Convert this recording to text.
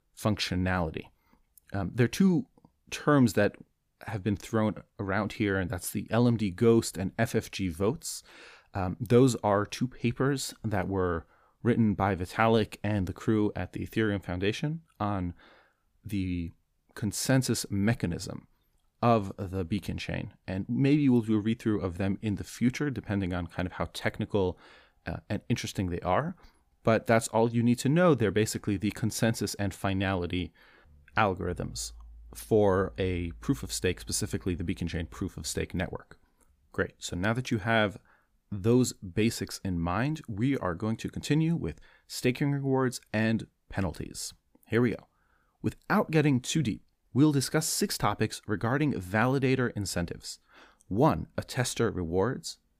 functionality. Um, there are two terms that. Have been thrown around here, and that's the LMD Ghost and FFG Votes. Um, those are two papers that were written by Vitalik and the crew at the Ethereum Foundation on the consensus mechanism of the Beacon Chain. And maybe we'll do a read through of them in the future, depending on kind of how technical uh, and interesting they are. But that's all you need to know. They're basically the consensus and finality algorithms. For a proof of stake, specifically the Beacon Chain Proof of Stake Network. Great. So now that you have those basics in mind, we are going to continue with staking rewards and penalties. Here we go. Without getting too deep, we'll discuss six topics regarding validator incentives one, attester rewards,